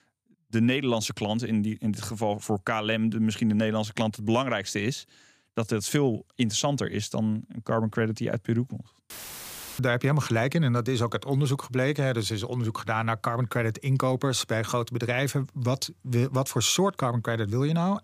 de Nederlandse klant, in, die, in dit geval voor KLM, de, misschien de Nederlandse klant, het belangrijkste is. Dat het veel interessanter is dan een carbon credit die uit Peru komt. daar heb je helemaal gelijk in en dat is ook uit onderzoek gebleken. Er dus is onderzoek gedaan naar carbon credit inkopers bij grote bedrijven. Wat, wat voor soort carbon credit wil je nou?